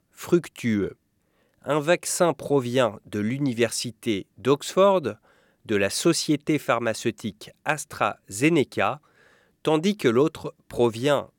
fructueux. Un vaccin provient de l'université d'Oxford, de la société pharmaceutique AstraZeneca, tandis que l'autre provient